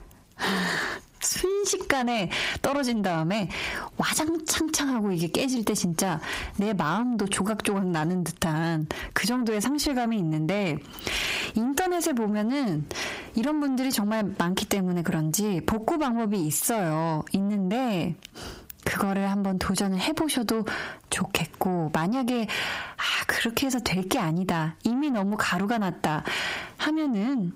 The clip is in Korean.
순식간에 떨어진 다음에 와장창창 하고 이게 깨질 때 진짜 내 마음도 조각조각 나는 듯한 그 정도의 상실감이 있는데 인터넷에 보면은 이런 분들이 정말 많기 때문에 그런지 복구 방법이 있어요. 있는데 그거를 한번 도전을 해보셔도 좋겠고 만약에 아 그렇게 해서 될게 아니다 이미 너무 가루가 났다 하면은